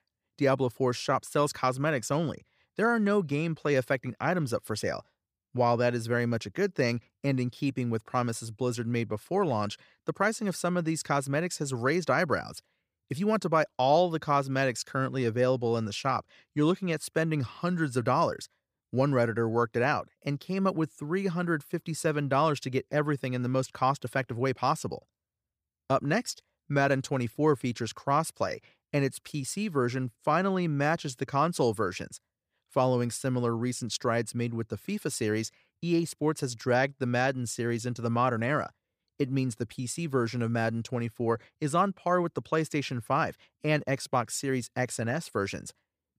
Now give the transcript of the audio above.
Diablo 4's shop sells cosmetics only there are no gameplay-affecting items up for sale. while that is very much a good thing, and in keeping with promises blizzard made before launch, the pricing of some of these cosmetics has raised eyebrows. if you want to buy all the cosmetics currently available in the shop, you're looking at spending hundreds of dollars. one redditor worked it out and came up with $357 to get everything in the most cost-effective way possible. up next, madden 24 features crossplay, and its pc version finally matches the console versions. Following similar recent strides made with the FIFA series, EA Sports has dragged the Madden series into the modern era. It means the PC version of Madden 24 is on par with the PlayStation 5 and Xbox Series X and S versions.